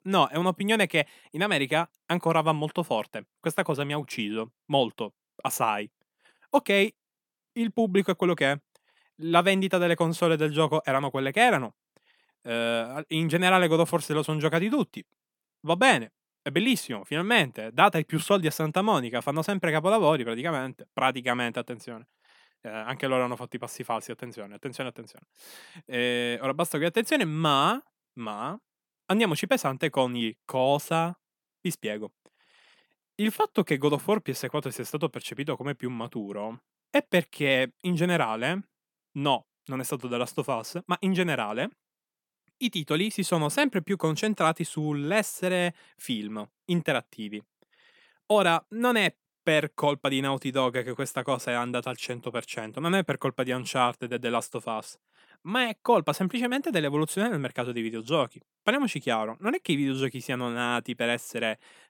No, è un'opinione che in America ancora va molto forte. Questa cosa mi ha ucciso. Molto. Assai. Ok. Il pubblico è quello che è. La vendita delle console del gioco erano quelle che erano. Uh, in generale God of War se lo sono giocati tutti. Va bene. È bellissimo, finalmente, data i più soldi a Santa Monica, fanno sempre capolavori, praticamente. Praticamente, attenzione. Eh, anche loro hanno fatto i passi falsi, attenzione, attenzione, attenzione. Eh, ora basta che attenzione, ma, ma, andiamoci pesante con il cosa vi spiego. Il fatto che God of War PS4 sia stato percepito come più maturo è perché, in generale, no, non è stato della Stofas, ma in generale, i titoli si sono sempre più concentrati sull'essere film, interattivi. Ora, non è per colpa di Naughty Dog che questa cosa è andata al 100%, non è per colpa di Uncharted e The Last of Us, ma è colpa semplicemente dell'evoluzione nel mercato dei videogiochi. Parliamoci chiaro, non è che i videogiochi siano nati per essere,